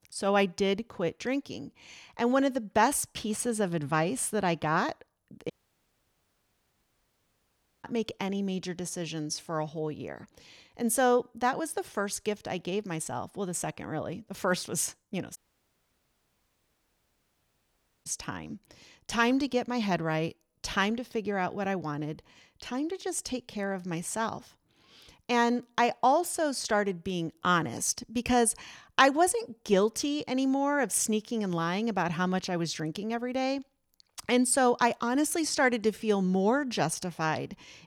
So I did quit drinking. And one of the best pieces of advice that I got. not make any major decisions for a whole year. And so that was the first gift I gave myself. Well, the second, really. The first was, you know, was time time to get my head right, time to figure out what I wanted, time to just take care of myself. And I also started being honest because I wasn't guilty anymore of sneaking and lying about how much I was drinking every day. And so I honestly started to feel more justified